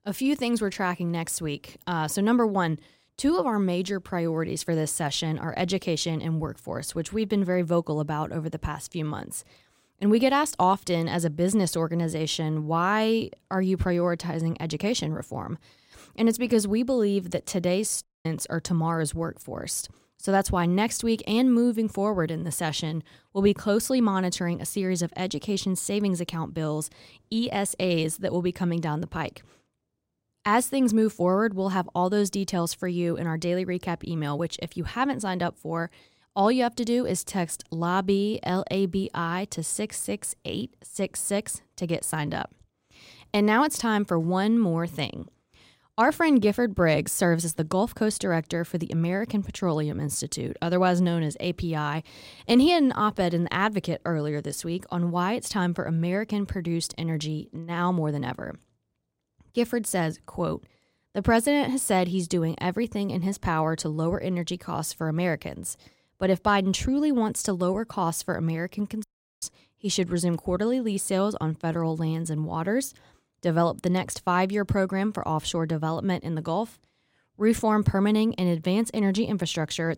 A few things we're tracking next week. Uh, so, number one, two of our major priorities for this session are education and workforce, which we've been very vocal about over the past few months. And we get asked often as a business organization, why are you prioritizing education reform? And it's because we believe that today's students are tomorrow's workforce. So, that's why next week and moving forward in the session, we'll be closely monitoring a series of education savings account bills, ESAs, that will be coming down the pike. As things move forward, we'll have all those details for you in our daily recap email, which if you haven't signed up for, all you have to do is text LABI to 66866 to get signed up. And now it's time for one more thing. Our friend Gifford Briggs serves as the Gulf Coast Director for the American Petroleum Institute, otherwise known as API, and he had an op ed in The Advocate earlier this week on why it's time for American produced energy now more than ever gifford says quote the president has said he's doing everything in his power to lower energy costs for americans but if biden truly wants to lower costs for american consumers he should resume quarterly lease sales on federal lands and waters develop the next five-year program for offshore development in the gulf reform permitting and advance energy infrastructure